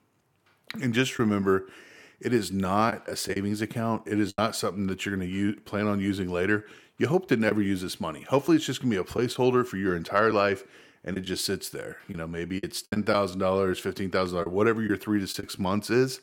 And just remember, it is not a savings account. It is not something that you're going to use, plan on using later. You hope to never use this money. Hopefully, it's just going to be a placeholder for your entire life and it just sits there. You know, maybe it's $10,000, $15,000, whatever your 3 to 6 months is,